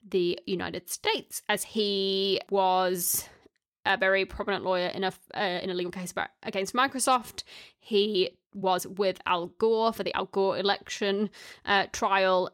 the united states as he was a very prominent lawyer in a uh, in a legal case about, against Microsoft. He was with Al Gore for the Al Gore election uh, trial,